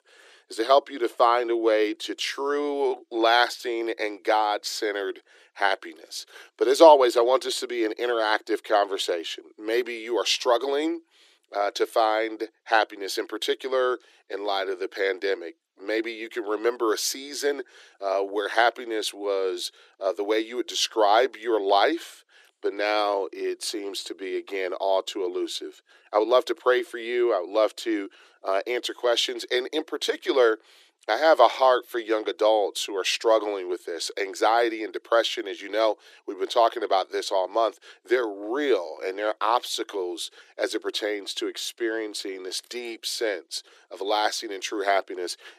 is to help you to find a way to true, lasting, and God centered happiness. But as always, I want this to be an interactive conversation. Maybe you are struggling. Uh, to find happiness, in particular in light of the pandemic. Maybe you can remember a season uh, where happiness was uh, the way you would describe your life, but now it seems to be again all too elusive. I would love to pray for you. I would love to uh, answer questions, and in particular, I have a heart for young adults who are struggling with this anxiety and depression. As you know, we've been talking about this all month. They're real and they're obstacles as it pertains to experiencing this deep sense of lasting and true happiness.